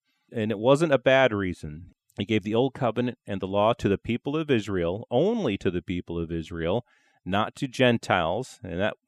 and it wasn't a bad reason. He gave the old covenant and the law to the people of Israel, only to the people of Israel. Not to Gentiles, and that,